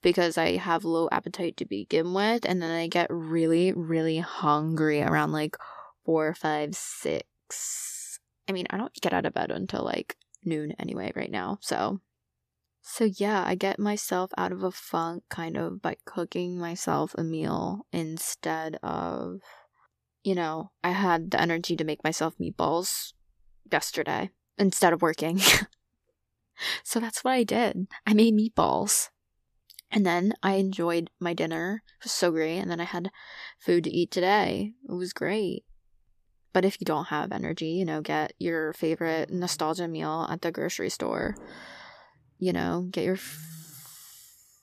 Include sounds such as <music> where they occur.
because i have low appetite to begin with and then i get really really hungry around like four five six i mean i don't get out of bed until like noon anyway right now so so yeah i get myself out of a funk kind of by cooking myself a meal instead of you know i had the energy to make myself meatballs yesterday instead of working <laughs> So that's what I did. I made meatballs and then I enjoyed my dinner. It was so great. And then I had food to eat today. It was great. But if you don't have energy, you know, get your favorite nostalgia meal at the grocery store. You know, get your